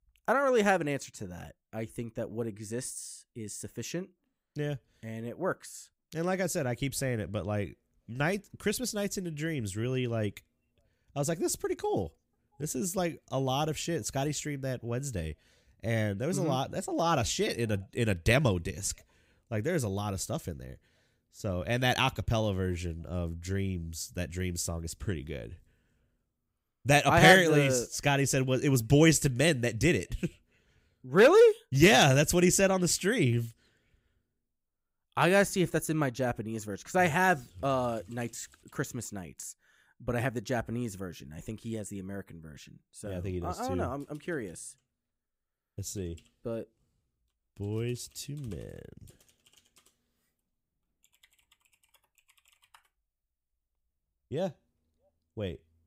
I don't really have an answer to that. I think that what exists is sufficient. Yeah, and it works. And like I said, I keep saying it, but like night, Christmas nights into dreams, really like, I was like, this is pretty cool. This is like a lot of shit. Scotty streamed that Wednesday, and there was mm-hmm. a lot. That's a lot of shit in a in a demo disc. Like there's a lot of stuff in there. So and that acapella version of dreams, that dreams song is pretty good that apparently had, uh, scotty said was it was boys to men that did it really yeah that's what he said on the stream i gotta see if that's in my japanese version because i have uh nights christmas nights but i have the japanese version i think he has the american version so yeah, i think he does i, I don't too. know I'm, I'm curious let's see but boys to men yeah wait